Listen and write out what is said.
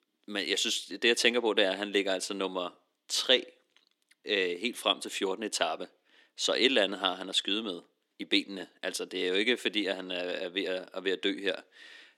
men jeg synes, det jeg tænker på, det er, at han ligger altså nummer 3 øh, helt frem til 14. etape. Så et eller andet har han at skyde med i benene. Altså det er jo ikke fordi, at han er ved at, er ved at dø her.